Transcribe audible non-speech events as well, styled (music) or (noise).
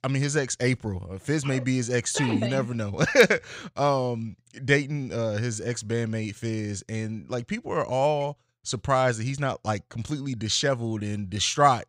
I mean, his ex, April. Fizz may be his ex, too. You never know. (laughs) um Dating uh, his ex bandmate, Fizz. And, like, people are all surprised that he's not like completely disheveled and distraught